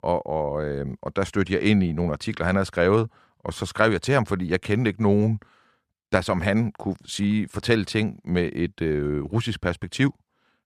Og, og, øh, og der støttede jeg ind i nogle artikler, han havde skrevet, og så skrev jeg til ham, fordi jeg kendte ikke nogen, der, som han, kunne sige, fortælle ting med et øh, russisk perspektiv.